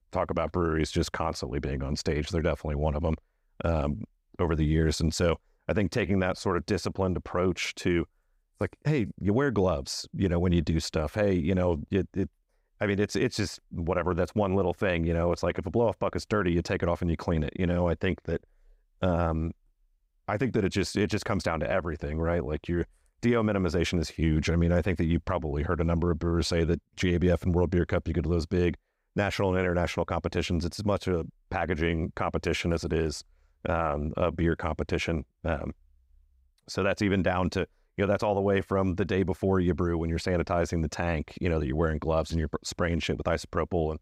talk about breweries just constantly being on stage. They're definitely one of them um, over the years. And so, I think taking that sort of disciplined approach to like, hey, you wear gloves, you know, when you do stuff. Hey, you know, it, it I mean, it's, it's just whatever. That's one little thing, you know, it's like if a blow off buck is dirty, you take it off and you clean it. You know, I think that, um, I think that it just, it just comes down to everything, right? Like your DO minimization is huge. I mean, I think that you probably heard a number of brewers say that GABF and World Beer Cup, you could lose big national and international competitions. It's as much a packaging competition as it is. Um, a beer competition. Um, So that's even down to, you know, that's all the way from the day before you brew when you're sanitizing the tank, you know, that you're wearing gloves and you're spraying shit with isopropyl and